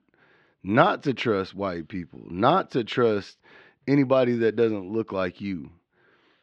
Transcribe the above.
not to trust white people, not to trust. Anybody that doesn't look like you.